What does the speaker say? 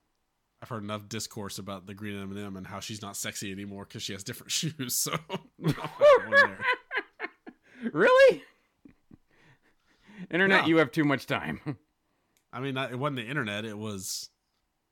heard enough discourse about the green M&M and how she's not sexy anymore because she has different shoes. So, <I don't have laughs> there. really. Internet, yeah. you have too much time. I mean, it wasn't the internet. It was